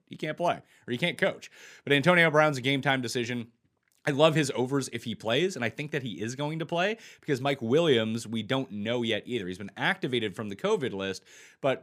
He can't play or he can't coach. But Antonio Brown's a game time decision. I love his overs if he plays, and I think that he is going to play because Mike Williams, we don't know yet either. He's been activated from the COVID list, but